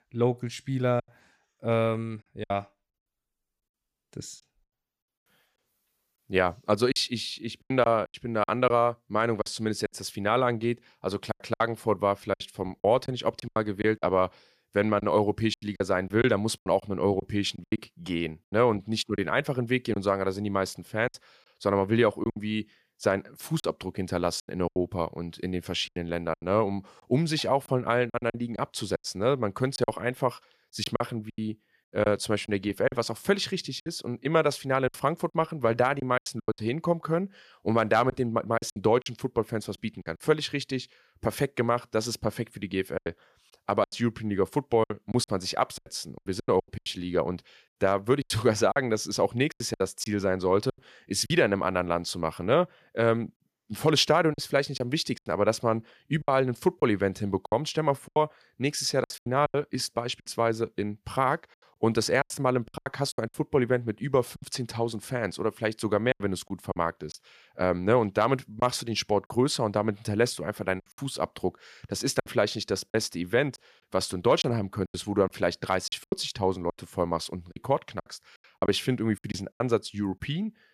Local Spieler ähm, ja das ja, also ich, ich, ich, bin da, ich bin da anderer Meinung, was zumindest jetzt das Finale angeht. Also klar, Klagenfurt war vielleicht vom Ort her nicht optimal gewählt, aber wenn man eine europäische Liga sein will, dann muss man auch einen europäischen Weg gehen, ne, und nicht nur den einfachen Weg gehen und sagen, da sind die meisten Fans, sondern man will ja auch irgendwie seinen Fußabdruck hinterlassen in Europa und in den verschiedenen Ländern, ne, um, um sich auch von allen anderen Ligen abzusetzen, ne. Man könnte es ja auch einfach sich machen wie, äh, zum Beispiel in der GfL, was auch völlig richtig ist, und immer das Finale in Frankfurt machen, weil da die meisten Leute hinkommen können und man damit den meisten deutschen Footballfans was bieten kann. Völlig richtig, perfekt gemacht, das ist perfekt für die GFL. Aber als European League Football muss man sich absetzen und wir sind eine Europäische Liga. Und da würde ich sogar sagen, dass es auch nächstes Jahr das Ziel sein sollte, es wieder in einem anderen Land zu machen. Ne? Ähm, ein volles Stadion ist vielleicht nicht am wichtigsten, aber dass man überall ein Football-Event hinbekommt, stell mal vor, nächstes Jahr das Finale ist beispielsweise in Prag. Und das erste Mal in Prag hast du ein Football-Event mit über 15.000 Fans oder vielleicht sogar mehr, wenn du es gut vermarktet ist. Ähm, ne? Und damit machst du den Sport größer und damit hinterlässt du einfach deinen Fußabdruck. Das ist dann vielleicht nicht das beste Event, was du in Deutschland haben könntest, wo du dann vielleicht 30.000, 40.000 Leute vollmachst und einen Rekord knackst. Aber ich finde irgendwie für diesen Ansatz European